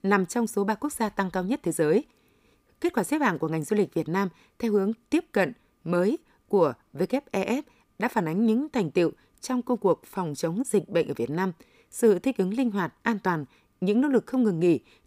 nằm trong số ba quốc gia tăng cao nhất thế giới kết quả xếp hạng của ngành du lịch việt nam theo hướng tiếp cận mới của wef đã phản ánh những thành tiệu trong công cuộc phòng chống dịch bệnh ở việt nam sự thích ứng linh hoạt an toàn những nỗ lực không ngừng nghỉ